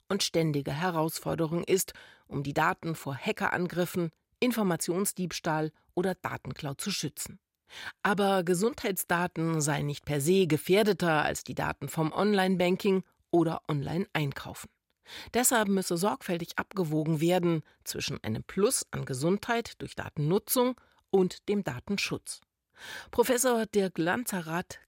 und ständige Herausforderung ist, um die Daten vor Hackerangriffen, Informationsdiebstahl oder Datenklau zu schützen, aber Gesundheitsdaten seien nicht per se gefährdeter als die Daten vom Online-Banking oder Online-Einkaufen. Deshalb müsse sorgfältig abgewogen werden zwischen einem Plus an Gesundheit durch Datennutzung und dem Datenschutz. Professor Dirk Lanzarath